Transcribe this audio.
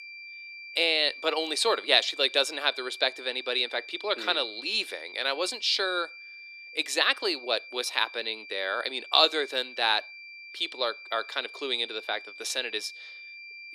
and but only sort of yeah she like doesn't have the respect of anybody in fact people are mm. kind of leaving and i wasn't sure exactly what was happening there i mean other than that people are are kind of cluing into the fact that the senate is